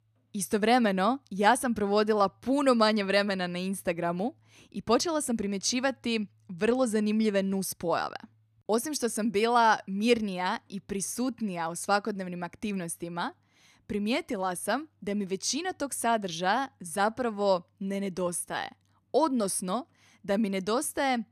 Istovremeno, ja sam provodila puno manje vremena na Instagramu i počela sam primjećivati vrlo zanimljive nuspojave. Osim što sam bila mirnija i prisutnija u svakodnevnim aktivnostima, primijetila sam da mi većina tog sadržaja zapravo ne nedostaje. Odnosno, da mi nedostaje